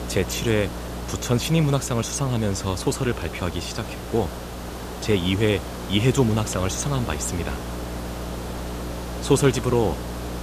제7회 부천 신인문학상을 수상하면서 소설을 발표하기 시작했고 제2회 이해조 문학상을 수상한 바 있습니다. 소설집으로